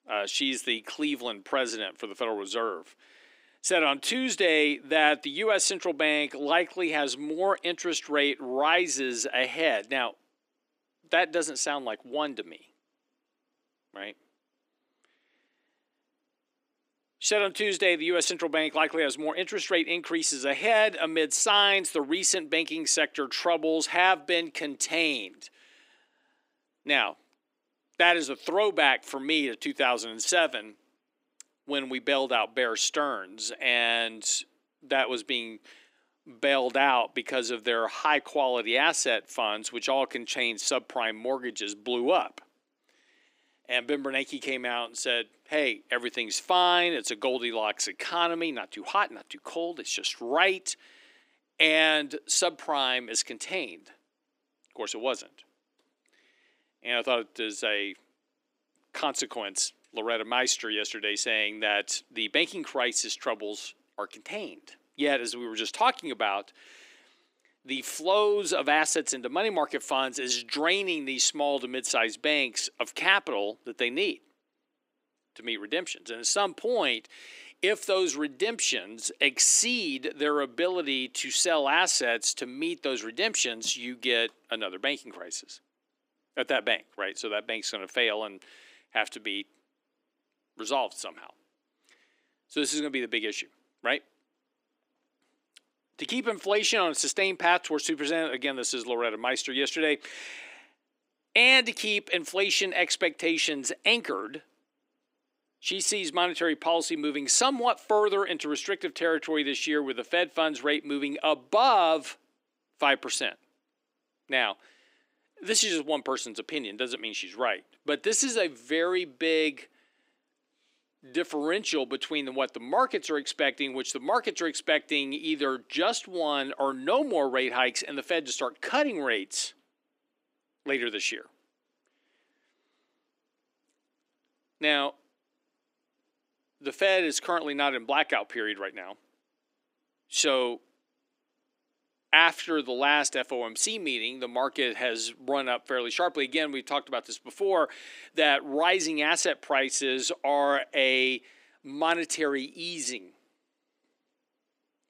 uh, she's the Cleveland president for the Federal Reserve said on Tuesday that the U.S. Central bank likely has more interest rate rises ahead. Now, that doesn't sound like one to me right said on tuesday the us central bank likely has more interest rate increases ahead amid signs the recent banking sector troubles have been contained now that is a throwback for me to 2007 when we bailed out bear stearns and that was being bailed out because of their high quality asset funds which all contained subprime mortgages blew up and Ben Bernanke came out and said, Hey, everything's fine. It's a Goldilocks economy, not too hot, not too cold. It's just right. And subprime is contained. Of course, it wasn't. And I thought there's a consequence Loretta Meister yesterday saying that the banking crisis troubles are contained. Yet, as we were just talking about, the flows of assets into money market funds is draining these small to mid sized banks of capital that they need to meet redemptions. And at some point, if those redemptions exceed their ability to sell assets to meet those redemptions, you get another banking crisis at that bank, right? So that bank's going to fail and have to be resolved somehow. So this is going to be the big issue, right? To keep inflation on a sustained path towards 2%, again, this is Loretta Meister yesterday, and to keep inflation expectations anchored, she sees monetary policy moving somewhat further into restrictive territory this year with the Fed funds rate moving above 5%. Now, this is just one person's opinion. Doesn't mean she's right, but this is a very big. Differential between what the markets are expecting, which the markets are expecting either just one or no more rate hikes, and the Fed to start cutting rates later this year. Now, the Fed is currently not in blackout period right now. So after the last FOMC meeting, the market has run up fairly sharply. Again, we've talked about this before that rising asset prices are a monetary easing,